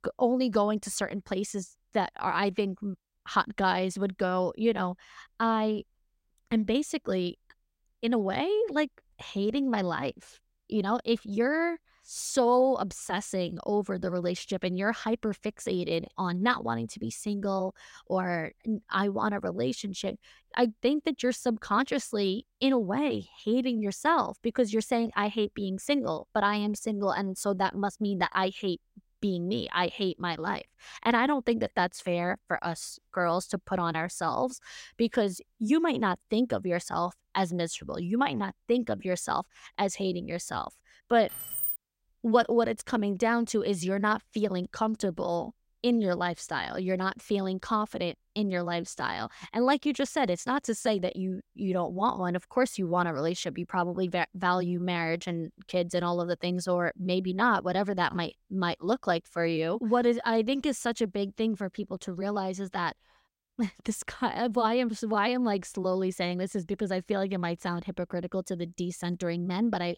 only going to certain places that are I think hot guys would go, you know, I am basically in a way like hating my life. You know, if you're so obsessing over the relationship, and you're hyper fixated on not wanting to be single or I want a relationship. I think that you're subconsciously, in a way, hating yourself because you're saying, I hate being single, but I am single. And so that must mean that I hate being me. I hate my life. And I don't think that that's fair for us girls to put on ourselves because you might not think of yourself as miserable. You might not think of yourself as hating yourself. But what, what it's coming down to is you're not feeling comfortable in your lifestyle you're not feeling confident in your lifestyle and like you just said it's not to say that you, you don't want one of course you want a relationship you probably value marriage and kids and all of the things or maybe not whatever that might might look like for you what is, i think is such a big thing for people to realize is that this guy, why, I'm, why i'm like slowly saying this is because i feel like it might sound hypocritical to the decentering men but i,